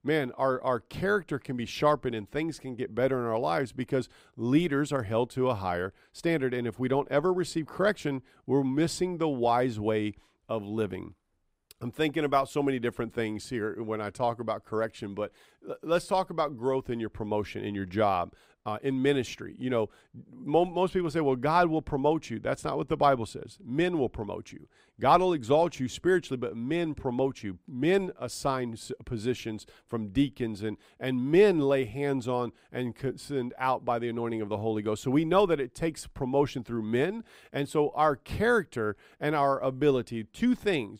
man, our, our character can be sharpened and things can get better in our lives because leaders are held to a higher standard. And if we don't ever receive correction, we're missing the wise way of living. I'm thinking about so many different things here when I talk about correction, but. Let's talk about growth in your promotion, in your job, uh, in ministry. You know, mo- most people say, well, God will promote you. That's not what the Bible says. Men will promote you. God will exalt you spiritually, but men promote you. Men assign positions from deacons, and, and men lay hands on and send out by the anointing of the Holy Ghost. So we know that it takes promotion through men. And so our character and our ability two